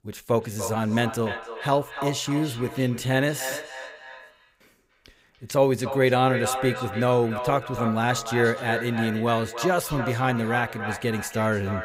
which focuses on mental health issues within tennis It's always a great honor to speak with no we talked with him last year at Indian Wells just when behind the racket was getting started and